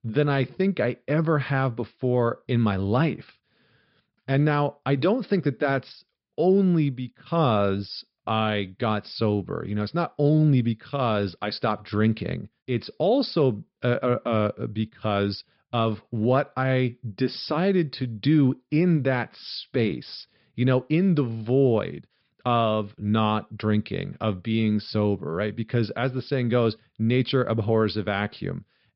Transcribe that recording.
than I think I ever have before in my life. And now I don't think that that's only because i got sober you know it's not only because i stopped drinking it's also uh, uh, uh, because of what i decided to do in that space you know in the void of not drinking of being sober right because as the saying goes nature abhors a vacuum